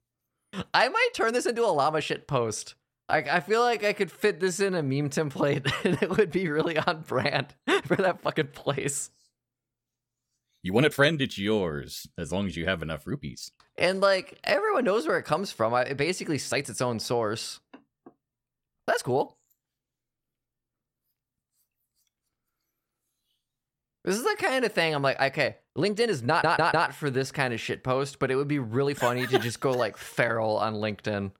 I might turn this into a llama shitpost. I feel like I could fit this in a meme template and it would be really on brand for that fucking place. You want it, friend? It's yours. As long as you have enough rupees. And like, everyone knows where it comes from, it basically cites its own source. That's cool. This is the kind of thing I'm like, okay, LinkedIn is not for this kind of shit post, but it would be really funny to just go like feral on LinkedIn.